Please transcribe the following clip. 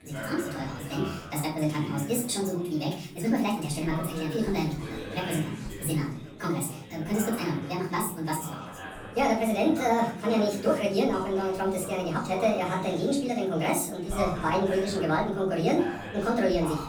Sieht jetzt auch nicht so toll aus, denn das Repräsentantenhaus ist schon so gut wie weg. Jetzt müssen wir vielleicht an der Stelle mal kurz erklären, viele kommen da ja durcheinander. Repräsentantenhaus, Senat, Kongress. Können Sie es kurz einordnen? Wer macht was und was ist überhaupt was? Ja, der Präsident äh, kann ja nicht durchregieren, auch wenn Donald Trump das gerne gehabt hätte. Er hat den Gegenspieler, den Kongress, und diese beiden politischen Gewalten konkurrieren und kontrollieren sich